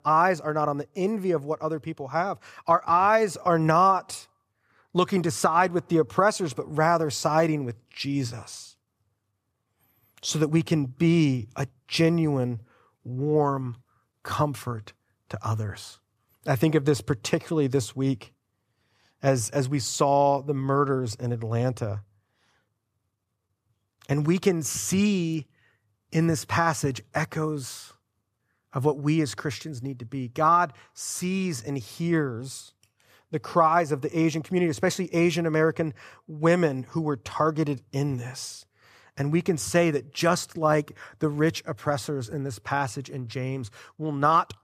eyes are not on the envy of what other people have. Our eyes are not looking to side with the oppressors, but rather siding with Jesus so that we can be a genuine, warm comfort to others. I think of this particularly this week as, as we saw the murders in Atlanta. And we can see in this passage echoes of what we as Christians need to be. God sees and hears the cries of the Asian community, especially Asian American women who were targeted in this. And we can say that just like the rich oppressors in this passage in James will not